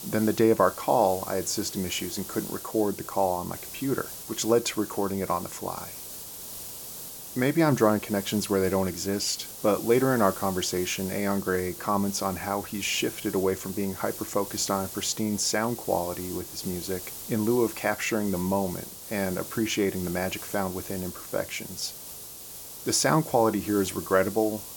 Then the day of our call, I had system issues and couldn't record the call on my computer, which led to recording it on the fly. Maybe I'm drawing connections where they don't exist, but later in our conversation, Aeon Grey comments on how he's shifted away from being hyper-focused on a pristine sound quality with his music in lieu of capturing the moment and appreciating the magic found within imperfections. The sound quality here is regrettable,